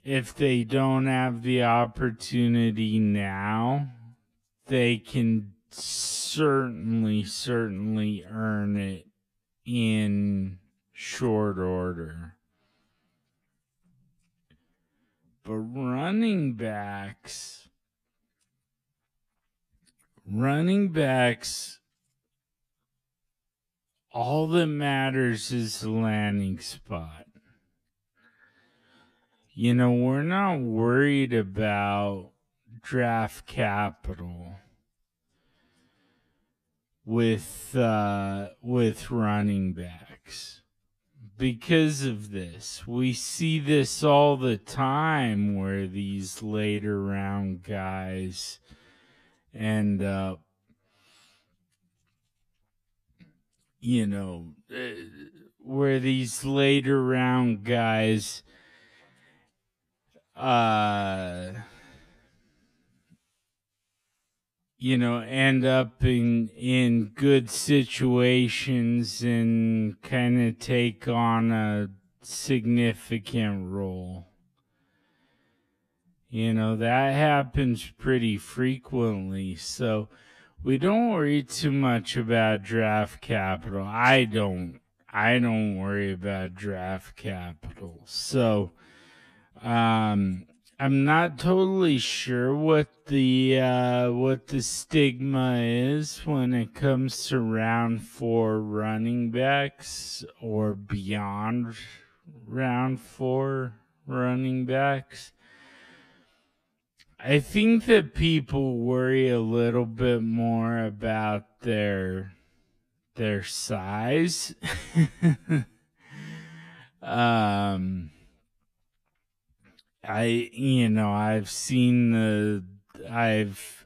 if they don't have the opportunity now they can certainly certainly earn it in short order but running backs Running backs all that matters is the landing spot. You know, we're not worried about draft capital with uh, with running backs because of this. We see this all the time where these later round guys end up you know where these later round guys uh you know end up in, in good situations and kind of take on a significant role. You know that happens pretty frequently, so we don't worry too much about draft capital. I don't. I don't worry about draft capital. So um, I'm not totally sure what the uh, what the stigma is when it comes to round four running backs or beyond round four running backs. I think that people worry a little bit more about their their size. um I you know I've seen the